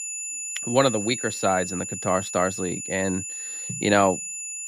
one of the weaker sides in the Qatar Stars League. And, you know,